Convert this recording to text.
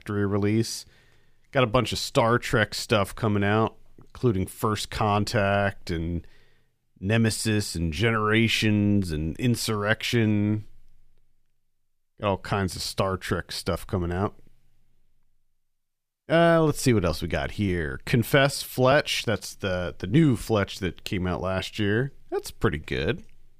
release. Got a bunch of Star Trek stuff coming out, including First Contact and Nemesis and Generations and Insurrection. Got all kinds of Star Trek stuff coming out. Uh, let's see what else we got here Confess Fletch. That's the, the new Fletch that came out last year. That's pretty good.